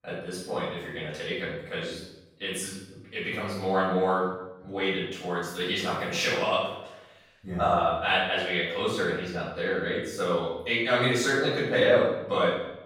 at this point if you're going to take him because it's it becomes more and more weighted towards that he's not going to show up. Yeah, uh, as we get closer and he's not there, right? So, I mean, it certainly could pay out, but